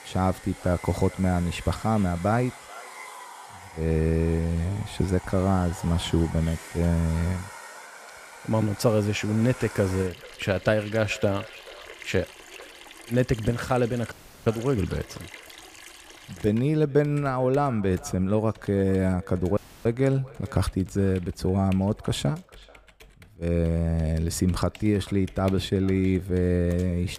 שאבתי את הכוחות מהמשפחה, מהבית. וכשזה קרה, אז משהו באמת... כלומר, נוצר איזשהו נתק כזה. שאתה הרגשת שנתק בינך לבין הכדורגל בעצם. ביני לבין העולם בעצם, לא רק הכדורגל. לקחתי את זה בצורה מאוד קשה. ולשמחתי יש לי את אבא שלי